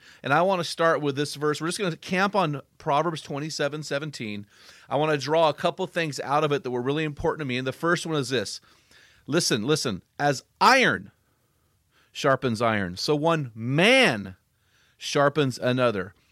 and i want to start with this verse we're just going to camp on proverbs 27 17 i want to draw a couple things out of it that were really important to me and the first one is this listen listen as iron sharpens iron so one man sharpens another